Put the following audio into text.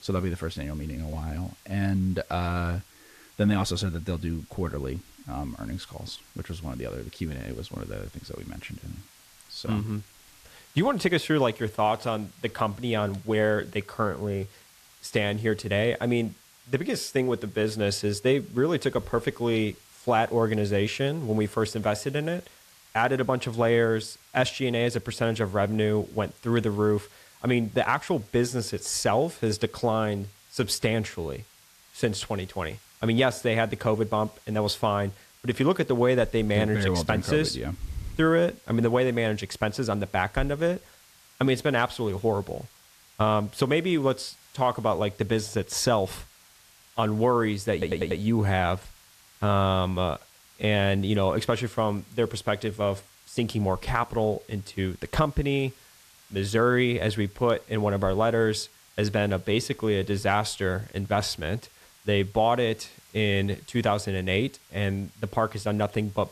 so that'll be the first annual meeting in a while. And uh, then they also said that they'll do quarterly. Um, earnings calls which was one of the other the q&a was one of the other things that we mentioned in it so mm-hmm. do you want to take us through like your thoughts on the company on where they currently stand here today i mean the biggest thing with the business is they really took a perfectly flat organization when we first invested in it added a bunch of layers sg&a as a percentage of revenue went through the roof i mean the actual business itself has declined substantially since 2020 I mean, yes, they had the COVID bump and that was fine, but if you look at the way that they manage they expenses well COVID, yeah. through it, I mean, the way they manage expenses on the back end of it, I mean, it's been absolutely horrible. Um, so maybe let's talk about like the business itself on worries that you have um, uh, and, you know, especially from their perspective of sinking more capital into the company, Missouri, as we put in one of our letters has been a basically a disaster investment they bought it in 2008 and the park has done nothing but